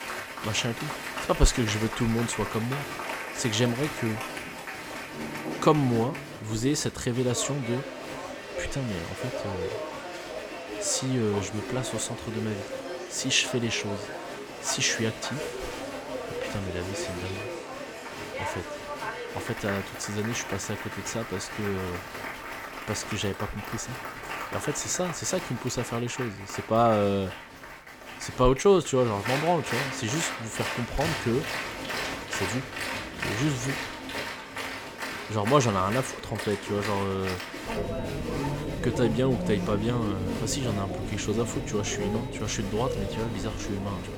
machin et tout c'est pas parce que je veux que tout le monde soit comme moi c'est que j'aimerais que comme moi vous ayez cette révélation de putain mais en fait euh, si euh, je me place au centre de ma vie si je fais les choses si je suis actif mais putain mais la vie c'est une dinguerie en fait en fait à toutes ces années je suis passé à côté de ça parce que parce que j'avais pas compris ça et en fait, c'est ça, c'est ça qui me pousse à faire les choses. C'est pas, euh, c'est pas autre chose, tu vois. Genre, je m'en branle, tu vois. C'est juste vous faire comprendre que c'est vous. C'est juste vous. Genre, moi, j'en ai rien à foutre, en fait, tu vois. Genre, euh, que t'ailles bien ou que t'ailles pas bien. Enfin, euh, si, j'en ai un peu quelque chose à foutre, tu vois. Je suis humain, tu vois. Je suis de droite, mais tu vois, bizarre, je suis humain, tu